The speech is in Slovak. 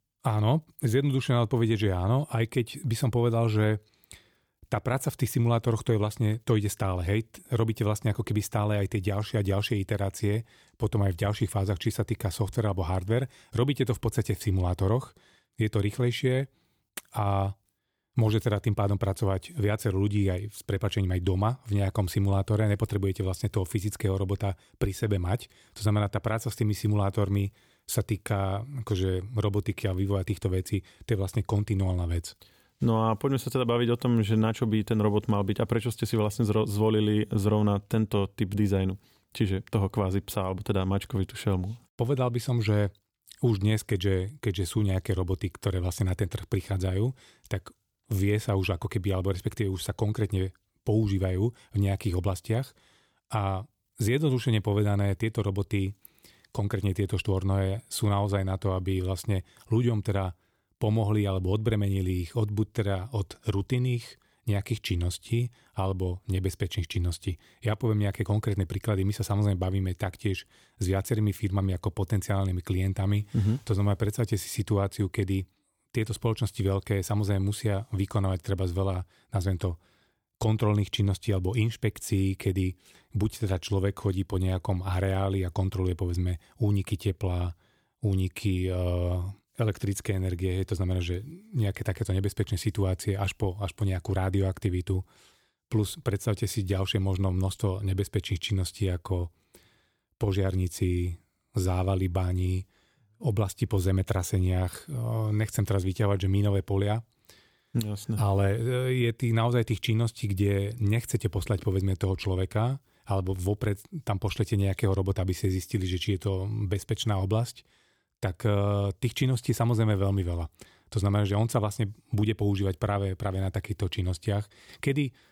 áno. Zjednodušená odpovede, že áno. Aj keď by som povedal, že tá práca v tých simulátoroch, to je vlastne, to ide stále, hej. Robíte vlastne ako keby stále aj tie ďalšie a ďalšie iterácie, potom aj v ďalších fázach, či sa týka software alebo hardware. Robíte to v podstate v simulátoroch, je to rýchlejšie a môžete teda tým pádom pracovať viacero ľudí aj s prepačením aj doma v nejakom simulátore. Nepotrebujete vlastne toho fyzického robota pri sebe mať. To znamená, tá práca s tými simulátormi sa týka akože, robotiky a vývoja týchto vecí, to je vlastne kontinuálna vec. No a poďme sa teda baviť o tom, že na čo by ten robot mal byť a prečo ste si vlastne zvolili zrovna tento typ dizajnu, čiže toho kvázi psa, alebo teda mačkovitú šelmu. Povedal by som, že už dnes, keďže, keďže sú nejaké roboty, ktoré vlastne na ten trh prichádzajú, tak vie sa už ako keby, alebo respektíve už sa konkrétne používajú v nejakých oblastiach a zjednodušene povedané tieto roboty, konkrétne tieto štvorné, sú naozaj na to, aby vlastne ľuďom teda, pomohli alebo odbremenili ich od buď teda od rutinných nejakých činností alebo nebezpečných činností. Ja poviem nejaké konkrétne príklady. My sa samozrejme bavíme taktiež s viacerými firmami ako potenciálnymi klientami. Uh-huh. To znamená, predstavte si situáciu, kedy tieto spoločnosti veľké samozrejme musia vykonávať treba z veľa, nazvem to, kontrolných činností alebo inšpekcií, kedy buď teda človek chodí po nejakom areáli a kontroluje, povedzme, úniky tepla, úniky uh, elektrické energie, je to znamená, že nejaké takéto nebezpečné situácie, až po, až po nejakú radioaktivitu, plus predstavte si ďalšie možno množstvo nebezpečných činností, ako požiarníci, závaly báni, oblasti po zemetraseniach, nechcem teraz vyťahovať, že mínové polia, Jasne. ale je tých naozaj tých činností, kde nechcete poslať povedzme toho človeka, alebo vopred tam pošlete nejakého robota, aby ste zistili, že či je to bezpečná oblasť, tak tých činností samozrejme veľmi veľa. To znamená, že on sa vlastne bude používať práve, práve na takýchto činnostiach, kedy